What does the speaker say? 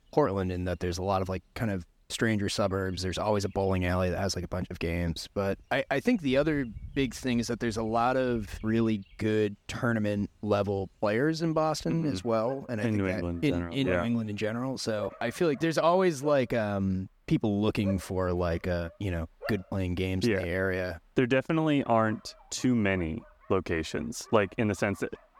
Portland in that there's a lot of like kind of stranger suburbs there's always a bowling alley that has like a bunch of games but i i think the other big thing is that there's a lot of really good tournament level players in Boston mm-hmm. as well and in, I think New, England that, in, in yeah. New England in general so I feel like there's always like um people looking for like a uh, you know good playing games yeah. in the area there definitely aren't too many locations like in the sense that